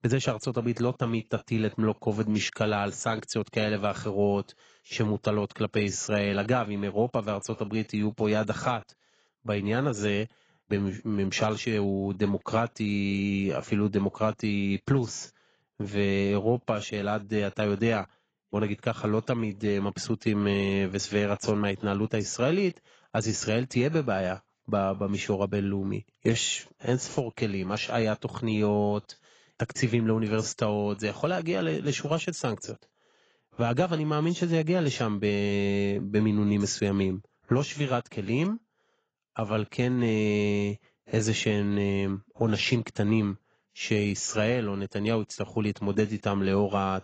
בזה שארצות הברית לא תמיד תטיל את מלוא כובד משקלה על סנקציות כאלה ואחרות שמוטלות כלפי ישראל אגב אם אירופה וארצות הברית יהיו פה יד אחת בעניין הזה בממשל שהוא דמוקרטי אפילו דמוקרטי פלוס. ואירופה שאלעד אתה יודע בוא נגיד ככה לא תמיד מבסוטים ושבעי רצון מההתנהלות הישראלית אז ישראל תהיה בבעיה במישור הבינלאומי יש אין ספור כלים השעיית תוכניות תקציבים לאוניברסיטאות זה יכול להגיע לשורה של סנקציות. ואגב אני מאמין שזה יגיע לשם במינונים מסוימים לא שבירת כלים אבל כן איזה שהם עונשים קטנים. שישראל או נתניהו יצטרכו להתמודד איתם לאור